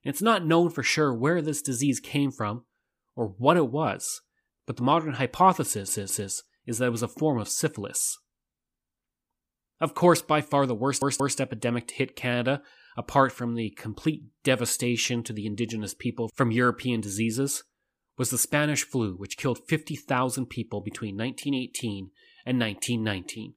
It's not known for sure where this disease came from or what it was, but the modern hypothesis is that it was a form of syphilis. Of course, by far the worst epidemic to hit Canada. Apart from the complete devastation to the indigenous people from European diseases, was the Spanish flu, which killed 50,000 people between 1918 and 1919.